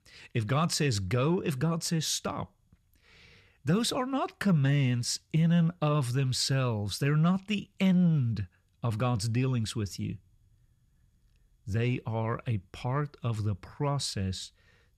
If God says go, if God says stop. Those are not commands in and of themselves, they're not the end of God's dealings with you. They are a part of the process